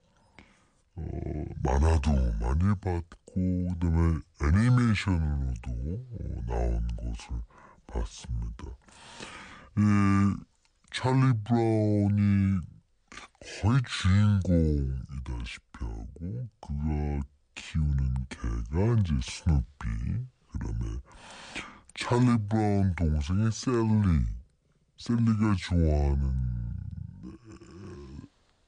어, 만화도 많이 봤고 그다음에 애니메이션으로도 나온 것을 봤습니다. 이 찰리 브라운이 거의 주인공이다시피 하고 그가 키우는 개가 이제 스누피. 그다음에 찰리 브라운 동생 셀리. 샐리, 셀리가 좋아하는